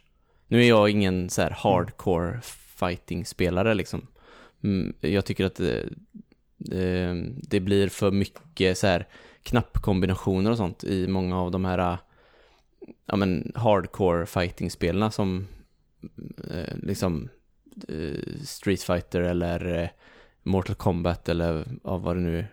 Nu är jag ingen så här hardcore fightingspelare. liksom. Jag tycker att det blir för mycket så här knappkombinationer och sånt i många av de här menar, hardcore fighting-spelna som liksom Street Fighter eller mortal Kombat eller ja, vad det nu är.